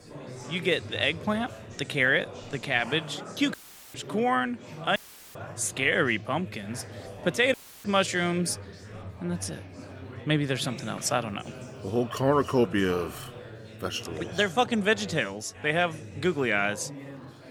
You get the eggplant, the carrot, the cabbage, cucumbers, corn, onions, scary pumpkins. Potatoes, mushrooms, and that's it. Maybe there's something else. I don't know. A whole cornucopia of vegetables. They're fucking vegetables. They have googly eyes.